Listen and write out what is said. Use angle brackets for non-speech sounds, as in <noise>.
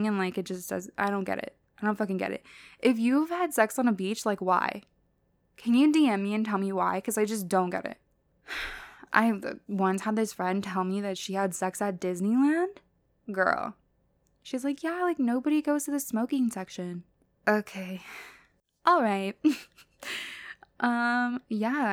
and like it just does I don't get it. I don't fucking get it. If you've had sex on a beach, like why? Can you DM me and tell me why cuz I just don't get it. I once had this friend tell me that she had sex at Disneyland. Girl. She's like, "Yeah, like nobody goes to the smoking section." Okay. All right. <laughs> um, yeah,